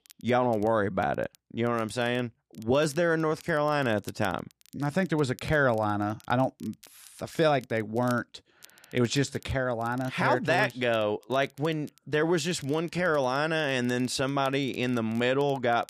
Y'all don't worry about it. You know what I'm saying? Was there a North Carolina at the time? I think there was a Carolina. I don't, I feel like they weren't. It was just the Carolina. How'd that go? Like when there was just one Carolina, and then somebody in the middle got